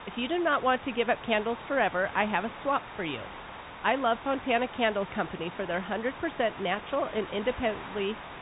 If you do not want to give up candles forever, I have a swap for you. I love Fontana Candle Company for their 100% natural and independently.